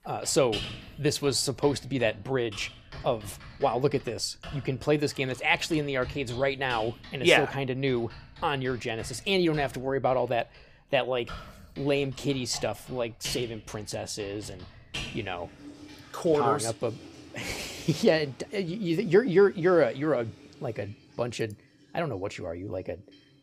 Uh, so this was supposed to be that bridge of wow! Look at this—you can play this game that's actually in the arcades right now, and it's yeah. still kind of new on your Genesis. And you don't have to worry about all that—that that like lame kitty stuff, like saving princesses and you know, powering up a yeah. You're you're you're a you're a like a bunch of I don't know what you are. You like a